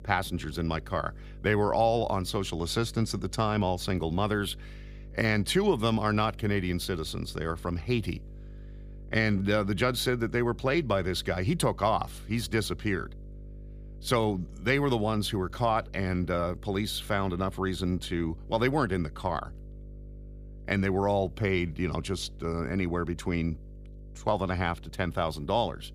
passengers in my car. They were all on social assistance at the time, all single mothers. And two of them are not Canadian citizens. They are from Haiti. And uh, the judge said that they were played by this guy. He took off, he's disappeared. So they were the ones who were caught, and uh, police found enough reason to, well, they weren't in the car and they were all paid, you know, just uh, anywhere between $12,500 to